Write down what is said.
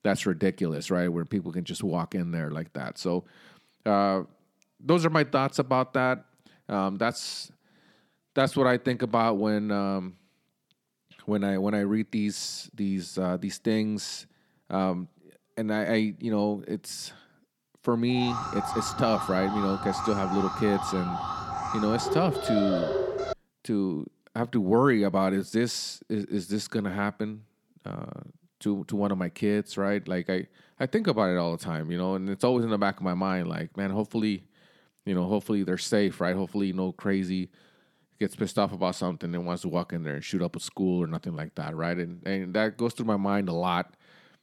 ridiculous, right? Where people can just walk in there like that. So, uh, those are my thoughts about that. Um, that's that's what I think about when um, when I when I read these these uh, these things, um, and I, I you know it's. For me, it's it's tough, right? You know, I still have little kids, and you know, it's tough to to have to worry about is this is, is this gonna happen uh, to to one of my kids, right? Like I I think about it all the time, you know, and it's always in the back of my mind. Like, man, hopefully, you know, hopefully they're safe, right? Hopefully, no crazy gets pissed off about something and wants to walk in there and shoot up a school or nothing like that, right? And and that goes through my mind a lot